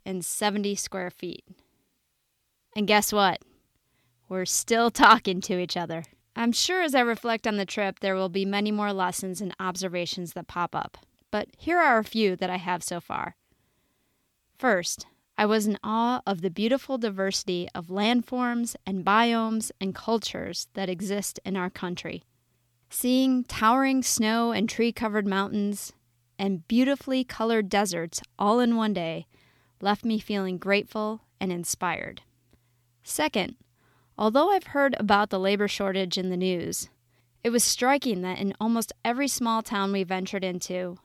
in 70 square feet. And guess what? We're still talking to each other. I'm sure as I reflect on the trip, there will be many more lessons and observations that pop up, but here are a few that I have so far. First, I was in awe of the beautiful diversity of landforms and biomes and cultures that exist in our country. Seeing towering snow and tree covered mountains and beautifully colored deserts all in one day left me feeling grateful and inspired. Second, although I've heard about the labor shortage in the news, it was striking that in almost every small town we ventured into,